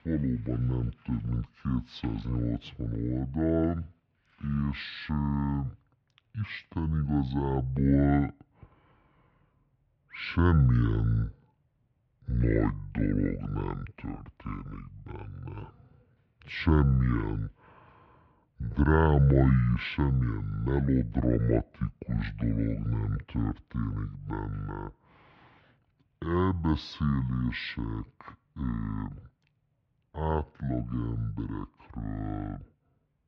valóban nem több, mint 280 oldal, és Isten igazából Semmilyen nagy dolog nem történik benne. Semmilyen drámai, semmilyen melodramatikus dolog nem történik benne. Elbeszélések ö, átlag emberekről,